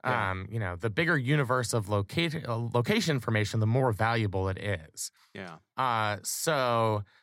Um, you know, the bigger universe of location uh, location information, the more valuable it is. yeah, Uh so